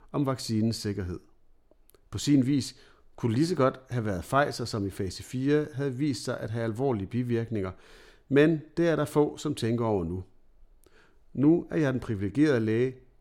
om vaccinens sikkerhed på sin vis kunne lige så godt have været Pfizer, som i fase 4 havde vist sig at have alvorlige bivirkninger, men det er der få, som tænker over nu. Nu er jeg den privilegerede læge,